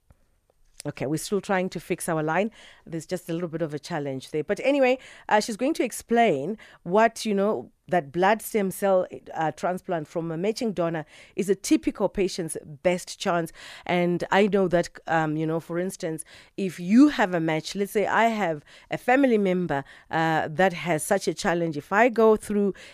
Okay, we're still trying to fix our line. There's just a little bit of a challenge there. But anyway, uh, she's going to explain what, you know, that blood stem cell uh, transplant from a matching donor is a typical patient's best chance. And I know that, um, you know, for instance, if you have a match, let's say I have a family member uh, that has such a challenge, if I go through